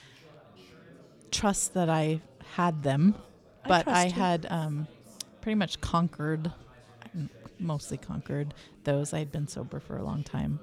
Trust that I had them, I but trust I you. had um, pretty much conquered, mostly conquered those. I had been sober for a long time